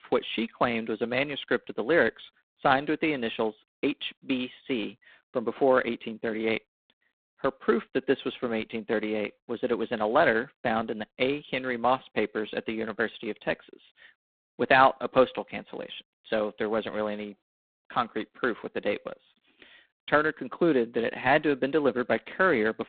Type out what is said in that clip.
what she claimed was a manuscript of the lyrics signed with the initials HBC from before 1838. Her proof that this was from 1838 was that it was in a letter found in the A. Henry Moss papers at the University of Texas without a postal cancellation, so there wasn't really any concrete proof what the date was. Turner concluded that it had to have been delivered by courier